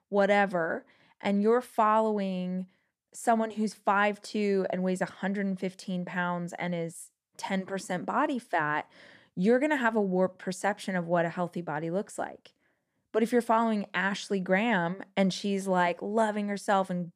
whatever and you're following someone who's five two and weighs 115 pounds and is 10% body fat you're going to have a warped perception of what a healthy body looks like but if you're following ashley graham and she's like loving herself and